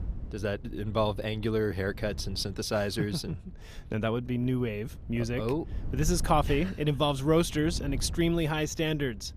Does that involve angular haircuts and synthesizers? And, and that would be new wave music. Uh-oh. But this is coffee. It involves roasters and extremely high standards.